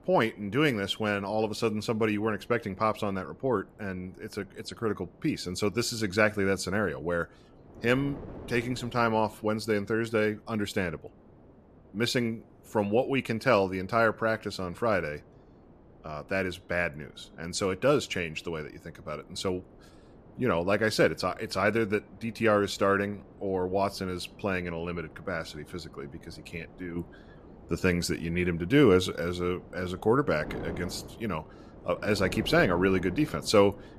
point in doing this when all of a sudden somebody you weren't expecting pops on that report and it's a it's a critical piece and so this is exactly that scenario where him taking some time off wednesday and thursday understandable missing from what we can tell the entire practice on friday uh, that is bad news, and so it does change the way that you think about it. And so, you know, like I said, it's it's either that DTR is starting or Watson is playing in a limited capacity physically because he can't do the things that you need him to do as as a as a quarterback against you know uh, as I keep saying a really good defense. So